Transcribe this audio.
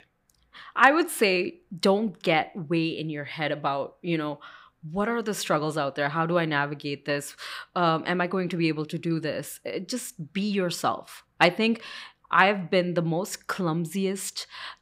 I would say don't get way in your head about you know what are the struggles out there. How do I navigate this? Um, am I going to be able to do this? Just be yourself. I think I've been the most clumsiest,